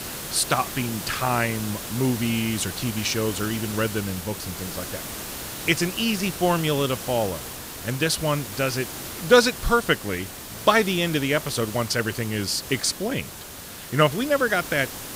stopping time movies or TV shows or even read them in books and things like that. It's an easy formula to follow, and this one does it does it perfectly by the end of the episode once everything is explained. You know if we never got that